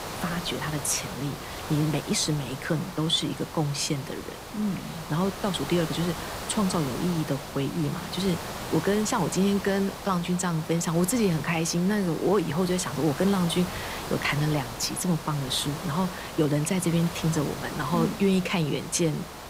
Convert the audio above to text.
发掘他的潜力。你每一时每一刻，你都是一个贡献的人。嗯。然后倒数第二个就是创造有意义的回忆嘛，就是我跟像我今天跟浪君这样分享，我自己很开心。那个我以后就会想着，我跟浪君有谈了两集这么棒的书，然后有人在这边听着我们，然后愿意看远见。嗯